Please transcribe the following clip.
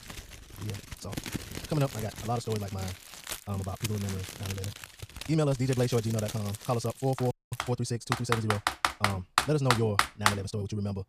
But yeah So Coming up I got a lot of stories Like mine Um About people remembering 9-11 Email us, Show at gmail.com. Call us up, four four four three six two three seven zero. 436 2370 Let us know your nine eleven story, what you remember.